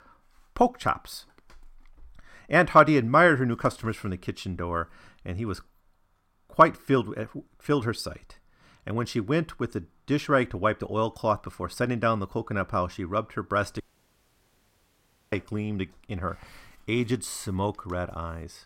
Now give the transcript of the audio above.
poke chops aunt hattie admired her new customers from the kitchen door and he was quite filled filled her sight. And when she went with the dish rag to wipe the oil cloth before setting down the coconut pile, she rubbed her breast against light gleamed in her aged, smoke-red eyes.